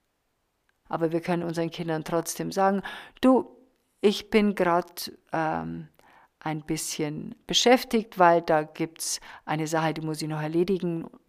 Aber wir können unseren Kindern trotzdem sagen, du, ich bin gerade... Ähm, ein bisschen beschäftigt, weil da gibt es eine Sache, die muss ich noch erledigen